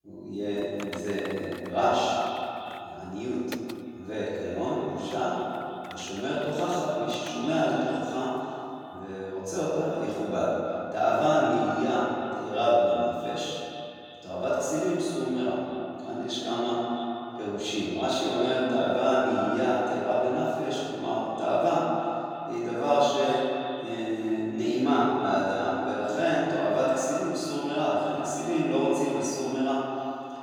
הוא יהיה מזה uh, רש, uh, עניות וקלון ובושה ושומר תוכחת, מי ששומע לתוכחה ורוצה אותה, יכובד. תאווה נהייה תערב לנפש, ותאוות כסילים סור מרע. כאן יש כמה פירושים. רש"י אומר, תאווה נהייה תערב לנפש, כלומר, תאווה היא דבר שנעימה לאדם, ולכן תאוות כסילים סור מרע, לכן הכסילים לא רוצים לסור מרע,